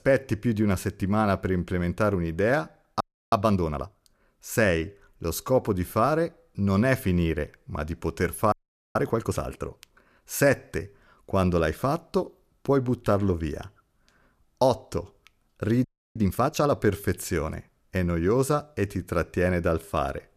più di una settimana per implementare un'idea, abbandonala. 6. Lo scopo di fare non è finire, ma di poter fare qualcos'altro. 7. Quando l'hai fatto, puoi buttarlo via. 8. Ridi in faccia alla perfezione, è noiosa e ti trattiene dal fare.